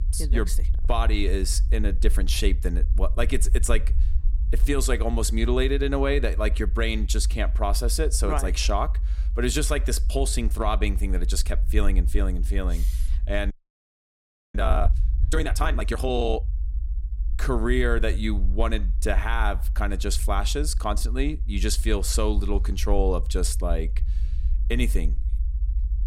your body up. is in a different shape than it was like it's it's like it feels like almost mutilated in a way that like your brain just can't process it so right. it's like shock but it's just like this pulsing throbbing thing that it just kept feeling and feeling and feeling and uh during that time like your whole Career that you wanted to have kind of just flashes constantly. You just feel so little control of just like anything.